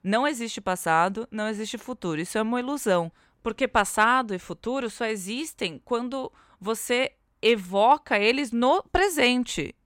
Não existe passado, não existe futuro. Isso é uma ilusão, porque passado e futuro só existem quando você evoca eles no presente.